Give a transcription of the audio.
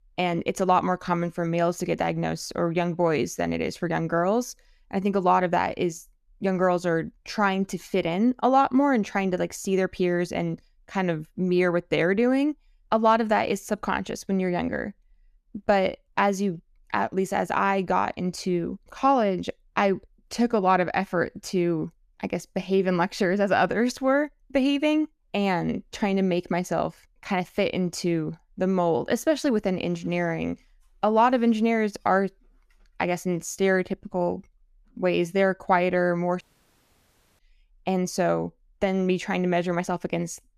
and it's a lot more common for males to get diagnosed or young boys than it is for young girls. I think a lot of that is young girls are trying to fit in a lot more and trying to like see their peers and kind of mirror what they're doing. A lot of that is subconscious when you're younger. But as you at least as I got into college, I took a lot of effort to, I guess, behave in lectures as others were behaving and trying to make myself kind of fit into the mold, especially within engineering. A lot of engineers are, I guess, in stereotypical ways, they're quieter, more And so then me trying to measure myself against